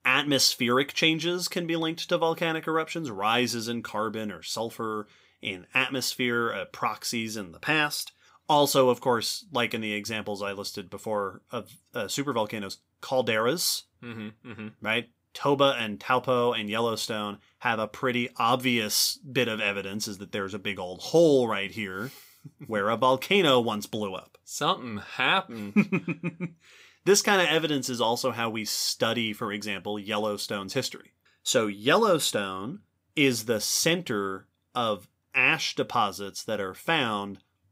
Atmospheric changes can be linked to volcanic eruptions, rises in carbon or sulfur in atmosphere, uh, proxies in the past. Also, of course, like in the examples I listed before of uh, supervolcanoes, calderas, mm-hmm, mm-hmm. right? Toba and Taupo and Yellowstone have a pretty obvious bit of evidence is that there's a big old hole right here where a volcano once blew up. Something happened. this kind of evidence is also how we study, for example, Yellowstone's history. So Yellowstone is the center of ash deposits that are found.